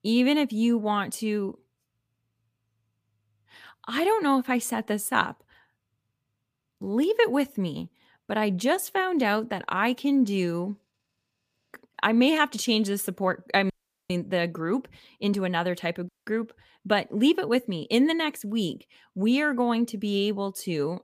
even if you want to. I don't know if I set this up. Leave it with me. But I just found out that I can do. I may have to change the support, I mean, the group into another type of group, but leave it with me. In the next week, we are going to be able to.